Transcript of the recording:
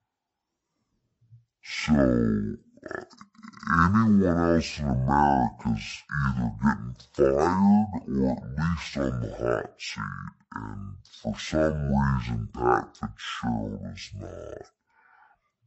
So, uh, anyone else in America is either getting fired or at least on the hot seat, and for some reason, Pat Fitzgerald is not.